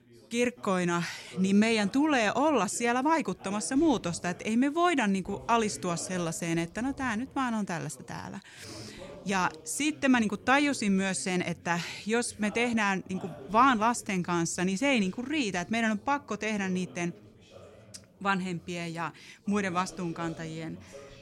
kirkkoina, niin meidän tulee olla siellä vaikuttamassa muutosta. Että ei me voida niinku alistua sellaiseen, että no tämä nyt vaan on tällaista täällä. Ja sitten mä niin kuin tajusin myös sen, että jos me tehdään niin kuin vaan lasten kanssa, niin se ei niin kuin riitä. Että meidän on pakko tehdä niiden vanhempien ja muiden vastuunkantajien